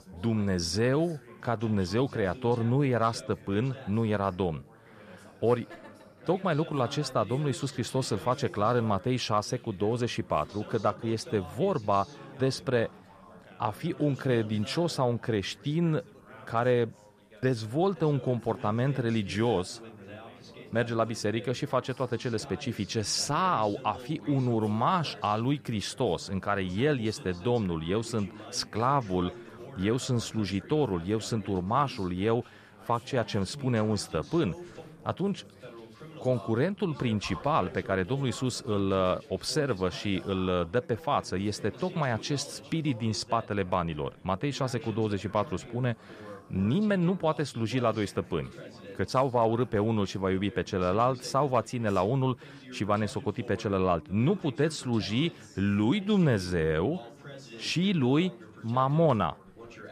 Dumnezeu, ca Dumnezeu creator, nu era stăpân, nu era domn. Ori, Tocmai lucrul acesta Domnul Iisus Hristos îl face clar în Matei 6 cu 24 că dacă este vorba despre a fi un credincios sau un creștin care dezvoltă un comportament religios, merge la biserică și face toate cele specifice sau a fi un urmaș al lui Hristos în care el este Domnul, eu sunt sclavul, eu sunt slujitorul, eu sunt urmașul, eu fac ceea ce îmi spune un stăpân, atunci concurentul principal pe care Domnul Iisus îl observă și îl dă pe față este tocmai acest spirit din spatele banilor. Matei 6 cu 24 spune, nimeni nu poate sluji la doi stăpâni, că sau va urâ pe unul și va iubi pe celălalt, sau va ține la unul și va nesocoti pe celălalt. Nu puteți sluji lui Dumnezeu și lui Mamona,